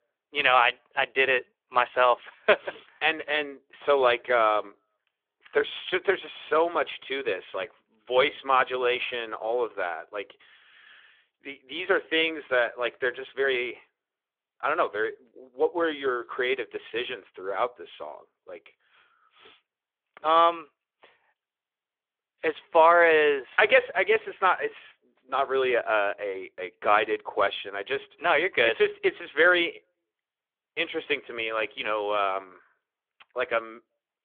you know I I did it myself. and and so like um there's just, there's just so much to this like voice modulation all of that like the, these are things that like they're just very i don't know very what were your creative decisions throughout this song like um as far as I guess I guess it's not it's not really a a a guided question i just no you're good it's just it's just very interesting to me like you know um like I'm